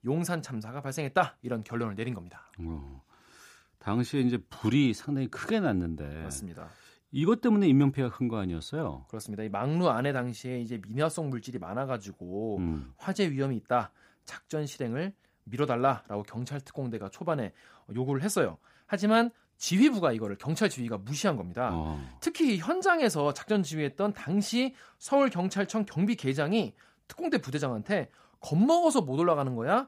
용산 참사가 발생했다 이런 결론을 내린 겁니다. 어, 당시에 이제 불이 상당히 크게 났는데, 맞습니다. 이것 때문에 인명피해가 큰거 아니었어요? 그렇습니다. 이 망루 안에 당시에 이제 미녀성 물질이 많아가지고 음. 화재 위험이 있다, 작전 실행을 미뤄달라라고 경찰특공대가 초반에 요구를 했어요. 하지만 지휘부가 이거를 경찰 지휘가 무시한 겁니다. 어. 특히 현장에서 작전 지휘했던 당시 서울 경찰청 경비 계장이 특공대 부대장한테 겁 먹어서 못 올라가는 거야.